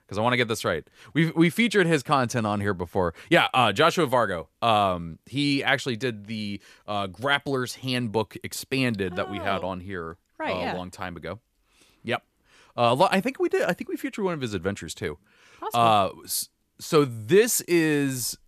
I want to get this right. We've, we featured his content on here before. Yeah, uh, Joshua Vargo. Um, he actually did the uh, Grappler's Handbook expanded that Hi. we had on here. Right, yeah. a long time ago yep uh, i think we did i think we featured one of his adventures too cool. uh, so this is